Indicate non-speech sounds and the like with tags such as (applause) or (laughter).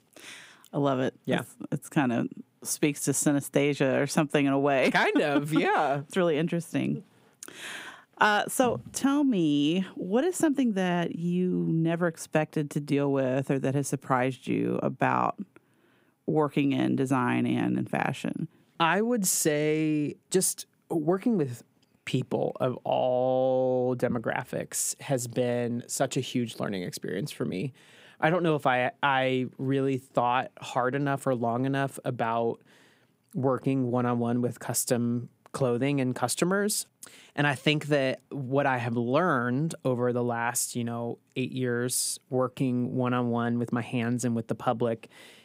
I love it. Yeah. It's, it's kind of speaks to synesthesia or something in a way. Kind of, yeah. (laughs) it's really interesting. Uh, so yeah. tell me, what is something that you never expected to deal with or that has surprised you about working in design and in fashion? I would say just working with people of all demographics has been such a huge learning experience for me. I don't know if I I really thought hard enough or long enough about working one-on-one with custom clothing and customers. And I think that what I have learned over the last, you know, 8 years working one-on-one with my hands and with the public